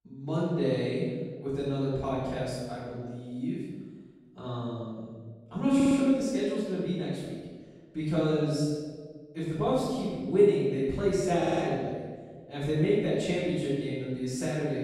Monday with another podcast, I believe. Um, I'm not sure what the schedule is going to be next week, because if the Buffs keep winning, they play Saturday, and if they make that championship game, there'd be a Saturday